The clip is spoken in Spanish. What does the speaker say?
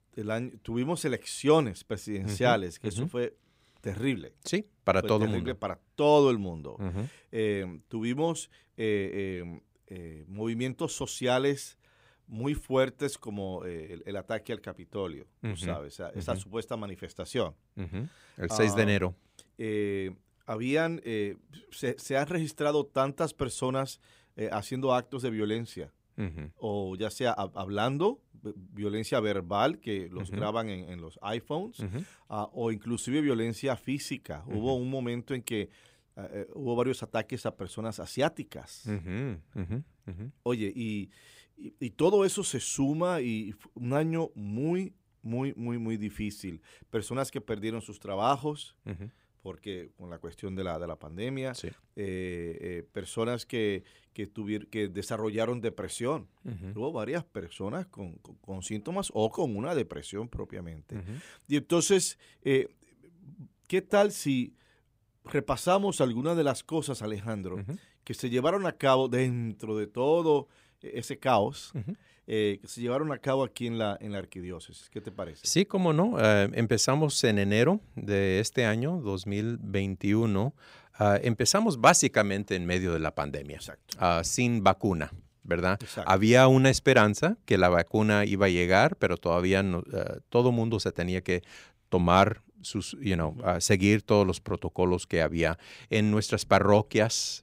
el año, tuvimos elecciones presidenciales, uh-huh. que eso uh-huh. fue terrible. Sí, para fue todo el mundo. Para todo el mundo. Uh-huh. Eh, tuvimos eh, eh, eh, movimientos sociales. Muy fuertes como eh, el, el ataque al Capitolio, uh-huh. ¿no ¿sabes? A, uh-huh. Esa supuesta manifestación. Uh-huh. El 6 ah, de enero. Eh, habían... Eh, se, se han registrado tantas personas eh, haciendo actos de violencia. Uh-huh. O ya sea a, hablando, violencia verbal que los uh-huh. graban en, en los iPhones, uh-huh. uh, o inclusive violencia física. Uh-huh. Hubo un momento en que uh, hubo varios ataques a personas asiáticas. Uh-huh. Uh-huh. Uh-huh. Oye, y... Y, y todo eso se suma y un año muy, muy, muy, muy difícil. Personas que perdieron sus trabajos, uh-huh. porque con la cuestión de la, de la pandemia. Sí. Eh, eh, personas que que, tuvieron, que desarrollaron depresión. Hubo uh-huh. varias personas con, con, con síntomas o con una depresión propiamente. Uh-huh. Y entonces, eh, ¿qué tal si repasamos algunas de las cosas, Alejandro, uh-huh. que se llevaron a cabo dentro de todo? Ese caos uh-huh. eh, que se llevaron a cabo aquí en la, en la arquidiócesis. ¿Qué te parece? Sí, cómo no. Uh, empezamos en enero de este año, 2021. Uh, empezamos básicamente en medio de la pandemia. Exacto. Uh, sin vacuna, ¿verdad? Exacto. Había una esperanza que la vacuna iba a llegar, pero todavía no, uh, todo mundo se tenía que tomar... Sus, you know, uh, seguir todos los protocolos que había en nuestras parroquias,